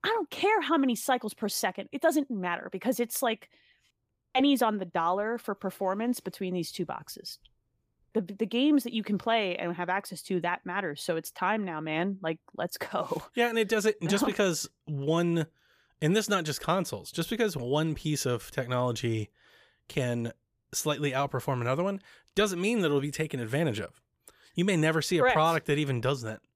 I don't care how many cycles per second. It doesn't matter because it's like any's on the dollar for performance between these two boxes. The, the games that you can play and have access to that matters. So it's time now, man. Like, let's go. Yeah, and it doesn't just because one. And this is not just consoles. Just because one piece of technology can slightly outperform another one doesn't mean that it'll be taken advantage of. You may never see Correct. a product that even does that.